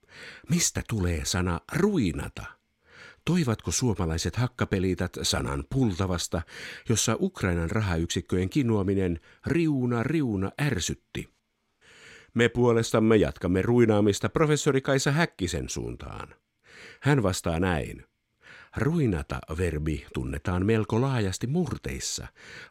Mistä tulee sana ruinata? Toivatko suomalaiset hakkapelitat sanan pultavasta, jossa Ukrainan rahayksikköjen kinuominen riuna riuna ärsytti? Me puolestamme jatkamme ruinaamista professori Kaisa Häkkisen suuntaan. Hän vastaa näin. Ruinata-verbi tunnetaan melko laajasti murteissa,